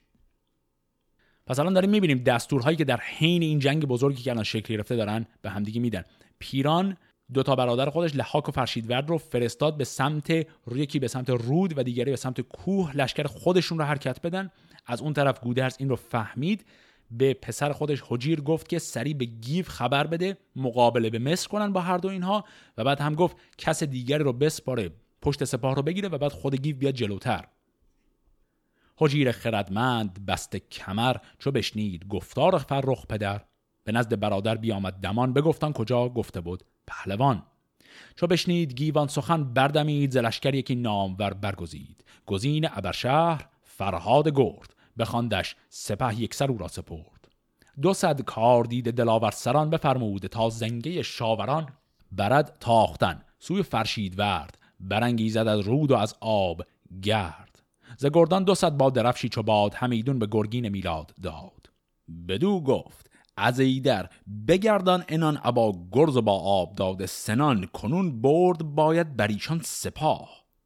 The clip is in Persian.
پس الان داریم میبینیم دستورهایی که در حین این جنگ بزرگی که الان شکلی رفته دارن به همدیگه میدن پیران دوتا تا برادر خودش لحاک و فرشیدورد رو فرستاد به سمت روی به سمت رود و دیگری به سمت کوه لشکر خودشون رو حرکت بدن از اون طرف گودرز این رو فهمید به پسر خودش حجیر گفت که سری به گیف خبر بده مقابله به مصر کنن با هر دو اینها و بعد هم گفت کس دیگری رو بسپاره پشت سپاه رو بگیره و بعد خود گیف بیاد جلوتر حجیر خردمند بست کمر چو بشنید گفتار فرخ پدر به نزد برادر بیامد دمان بگفتن کجا گفته بود پهلوان چو بشنید گیوان سخن بردمید زلشکر یکی نامور برگزید گزین شهر فرهاد گرد بخاندش سپه یک سر او را سپرد دو صد کار دید دلاور سران بفرمود تا زنگه شاوران برد تاختن سوی فرشید ورد برنگی زد از رود و از آب گرد ز گردان دو صد با درفشی چو باد همیدون به گرگین میلاد داد بدو گفت از ای در بگردان انان ابا گرز با آب داده سنان کنون برد باید بریشان سپاه